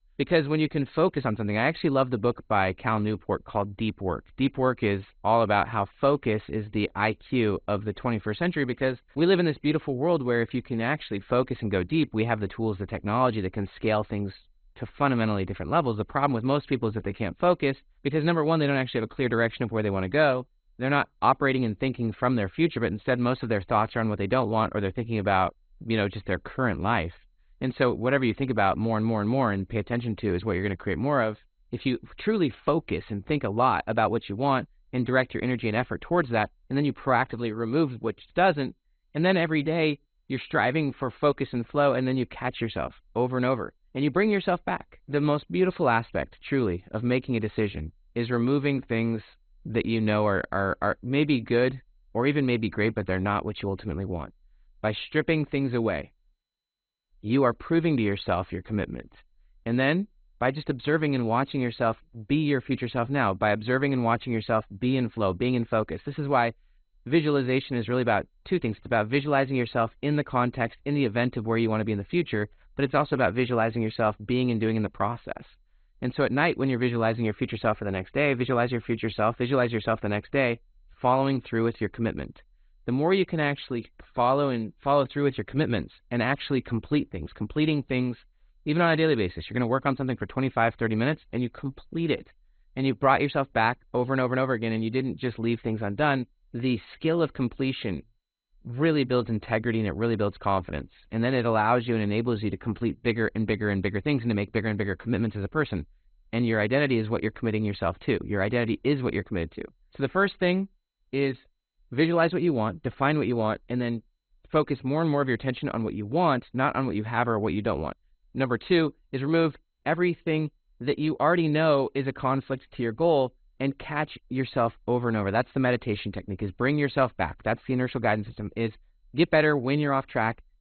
because when you can focus on something i actually love the book by cal Newport called deep work deep work is all about how focus is the iq of the 21st century because we live in this beautiful world where if you can actually focus and go deep we have the tools the technology that can scale things to fundamentally different levels. The problem with most people is that they can't focus because, number one, they don't actually have a clear direction of where they want to go. They're not operating and thinking from their future, but instead, most of their thoughts are on what they don't want or they're thinking about, you know, just their current life. And so, whatever you think about more and more and more and pay attention to is what you're going to create more of. If you truly focus and think a lot about what you want and direct your energy and effort towards that, and then you proactively remove what doesn't, and then every day you're striving for focus and flow, and then you catch yourself over and over. And you bring yourself back. The most beautiful aspect, truly, of making a decision is removing things that you know are, are are maybe good or even maybe great, but they're not what you ultimately want. By stripping things away, you are proving to yourself your commitment. And then, by just observing and watching yourself be your future self now, by observing and watching yourself be in flow, being in focus. This is why. Visualization is really about two things. It's about visualizing yourself in the context, in the event of where you want to be in the future, but it's also about visualizing yourself being and doing in the process. And so at night, when you're visualizing your future self for the next day, visualize your future self, visualize yourself the next day, following through with your commitment. The more you can actually follow and follow through with your commitments and actually complete things, completing things, even on a daily basis, you're going to work on something for 25, 30 minutes and you complete it. And you brought yourself back over and over and over again and you didn't just leave things undone. The skill of completion really builds integrity and it really builds confidence. And then it allows you and enables you to complete bigger and bigger and bigger things and to make bigger and bigger commitments as a person. And your identity is what you're committing yourself to. Your identity is what you're committed to. So the first thing is visualize what you want, define what you want, and then focus more and more of your attention on what you want, not on what you have or what you don't want. Number two is remove everything that you already know is a conflict to your goal. And catch yourself over and over. That's the meditation technique is bring yourself back. That's the inertial guidance system is get better when you're off track